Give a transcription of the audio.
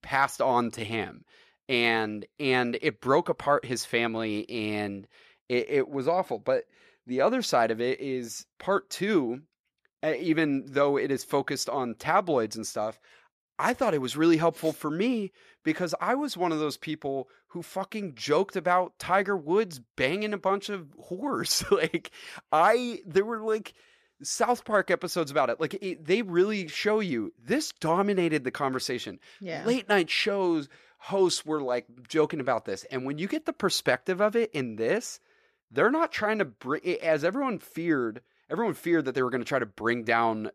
passed on to him, and and it broke apart his family, and it, it was awful. But the other side of it is part two, even though it is focused on tabloids and stuff. I thought it was really helpful for me because I was one of those people who fucking joked about Tiger Woods banging a bunch of whores. like, I there were like South Park episodes about it. Like, it, they really show you this dominated the conversation. Yeah. Late night shows hosts were like joking about this, and when you get the perspective of it in this, they're not trying to bring. As everyone feared, everyone feared that they were going to try to bring down